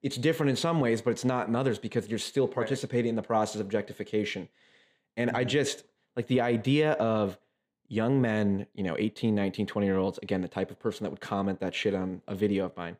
It's different in some ways, but it's not in others because you're still participating right. in the process of objectification. And mm-hmm. I just like the idea of young men, you know, 18, 19, 20 year olds again, the type of person that would comment that shit on a video of mine